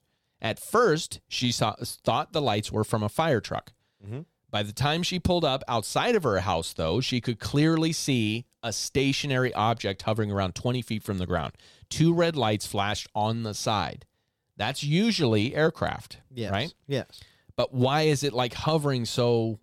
At first, she saw, thought the lights were from a fire truck. Mm-hmm. By the time she pulled up outside of her house, though, she could clearly see a stationary object hovering around 20 feet from the ground. Two red lights flashed on the side. That's usually aircraft, yes. right? Yes. But why is it like hovering so?